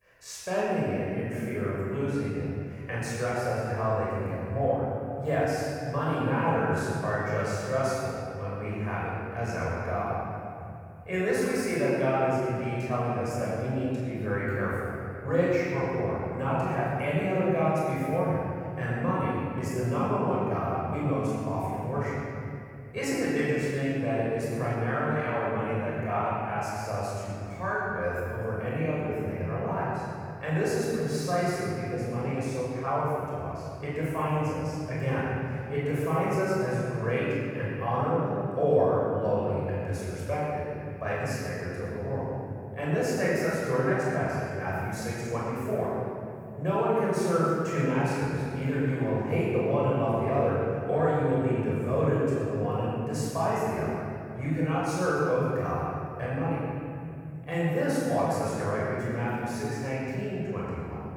spending it in fear of losing it and stress as to how they can get more. Yes, money matters are just stressful when we have it as our God. In this, we see that God is indeed telling us that we need to be very careful, rich or poor, not to have any other gods before Him, and money is the number one God we most often worship. Isn't it interesting that it is primarily our money that God asks us to part with over any other thing in our lives? And this is precisely because money is so powerful to us. It defines us, again, it defines us as great and honorable or lowly and disrespected by the standards of the world. And this takes us to our next passage, Matthew 6:24. No one can serve two masters; either you will hate the one and love the other, or you will be devoted to the one and despise the other. You cannot serve both God and money. And this walks us directly to Matthew 6, 19, 21